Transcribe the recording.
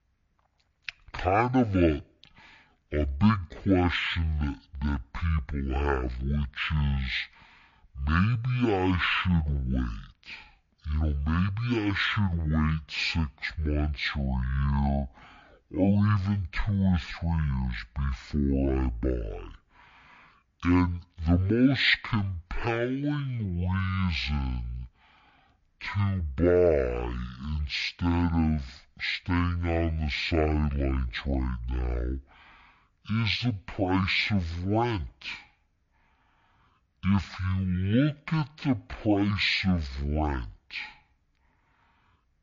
kind of a, a big question that, that people have, which is maybe I should wait. You know, maybe I should wait six months or a year or even two or three years before I buy. And the most compelling reason to buy instead of staying on the sidelines right now is the price of rent. If you look at the price of rent,